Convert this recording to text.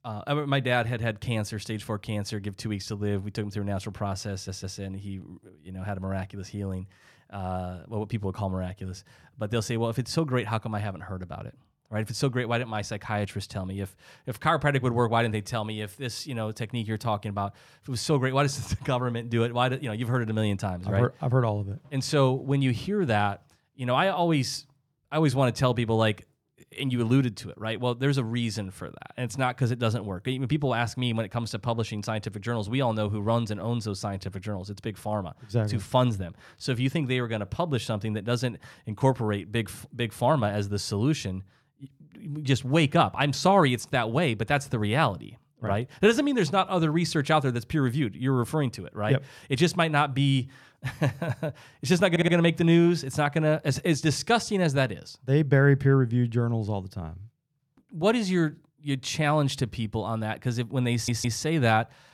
um, uh, my dad had had cancer, stage four cancer, give two weeks to live. We took him through a natural process, and he you know had a miraculous healing uh, what people would call miraculous, but they'll say, Well, if it's so great, how come I haven't heard about it right If it's so great, why didn't my psychiatrist tell me if if chiropractic would work, why didn't they tell me if this you know technique you're talking about if it was so great, why does the government do it? why do you know you've heard it a million times I've right? Heard, I've heard all of it and so when you hear that, you know i always I always want to tell people like." and you alluded to it right well there's a reason for that and it's not because it doesn't work I mean, people ask me when it comes to publishing scientific journals we all know who runs and owns those scientific journals it's big pharma exactly. it's who funds them so if you think they were going to publish something that doesn't incorporate big, Ph- big pharma as the solution just wake up i'm sorry it's that way but that's the reality Right. right? That doesn't mean there's not other research out there that's peer reviewed. You're referring to it, right? Yep. It just might not be, it's just not going to make the news. It's not going to, as, as disgusting as that is. They bury peer reviewed journals all the time. What is your your challenge to people on that? Because when they say that,